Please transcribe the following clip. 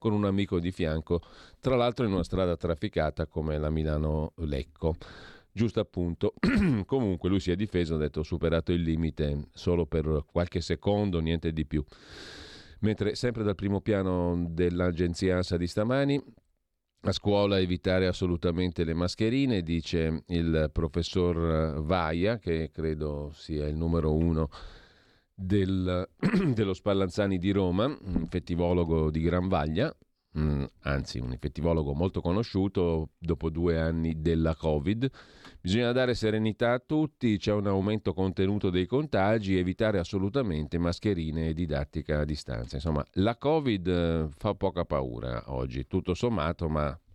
con un amico di fianco. Tra l'altro in una strada trafficata come la Milano Lecco. Giusto appunto, comunque lui si è difeso: ha detto: ho superato il limite solo per qualche secondo, niente di più. Mentre sempre dal primo piano dell'agenzia Ansa di stamani. A scuola evitare assolutamente le mascherine, dice il professor Vaia, che credo sia il numero uno del, dello Spallanzani di Roma, infettivologo di Gran Vaglia. Mm, anzi un effettivologo molto conosciuto dopo due anni della Covid, bisogna dare serenità a tutti, c'è un aumento contenuto dei contagi, evitare assolutamente mascherine e didattica a distanza. Insomma, la Covid fa poca paura oggi, tutto sommato, ma